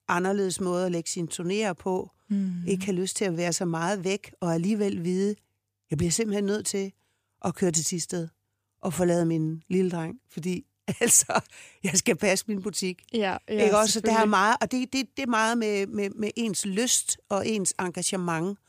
øhm, anderledes måde at lægge sine turnerer på, mm. ikke have lyst til at være så meget væk, og alligevel vide, jeg bliver simpelthen nødt til at køre til sidste og forlade min lille dreng, fordi altså, jeg skal passe min butik. Ja, ja, ikke? Også, det her meget, og det er det, det meget med, med, med ens lyst og ens engagement,